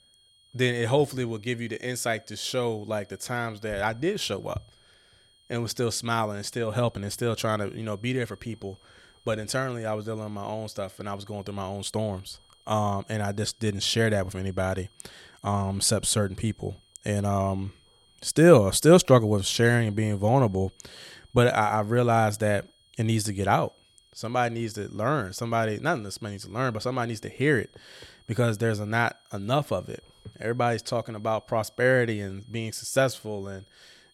then it hopefully will give you the insight to show, like, the times that I did show up and was still smiling and still helping and still trying to, you know, be there for people. But internally, I was dealing with my own stuff and I was going through my own storms. Um, and I just didn't share that with anybody um, except certain people. And um, still, I still struggle with sharing and being vulnerable. But I, I realized that it needs to get out. Somebody needs to learn. Somebody, not somebody needs to learn, but somebody needs to hear it because there's a not enough of it everybody's talking about prosperity and being successful and